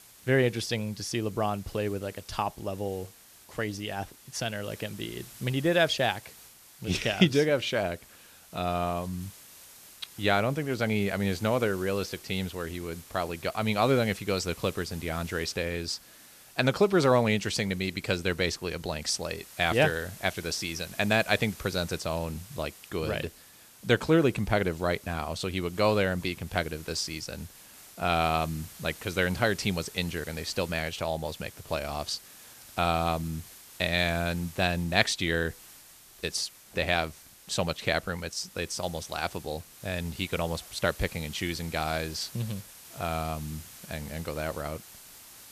very interesting to see LeBron play with like a top level, crazy athlete center like Embiid. I mean, he did have Shaq. He did have Shaq, um, yeah. I don't think there's any. I mean, there's no other realistic teams where he would probably go. I mean, other than if he goes to the Clippers and DeAndre stays, and the Clippers are only interesting to me because they're basically a blank slate after yep. after the season, and that I think presents its own like good. Right. They're clearly competitive right now, so he would go there and be competitive this season, um, like because their entire team was injured and they still managed to almost make the playoffs, um, and then next year it's they have so much cap room it's it's almost laughable and he could almost start picking and choosing guys mm-hmm. um and, and go that route